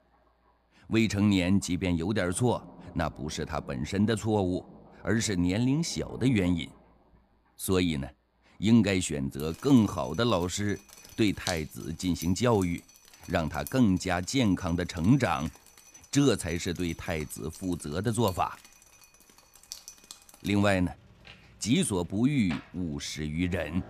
未成年，即便有点错，那不是他本身的错误，而是年龄小的原因。所以呢，应该选择更好的老师对太子进行教育，让他更加健康的成长，这才是对太子负责的做法。另外呢，己所不欲，勿施于人